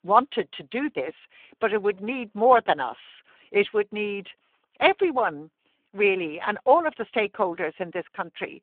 Wanted to do this, but it would need more than us. It would need everyone, really, and all of the stakeholders in this country